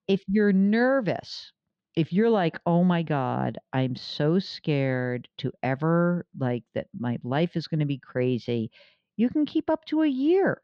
If you're nervous, if you're like, oh my God, I'm so scared to ever like that my life is going to be crazy, you can keep up to a year